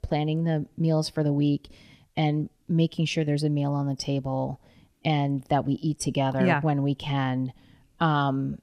planning the meals for the week and making sure there's a meal on the table and that we eat together yeah. when we can. Um,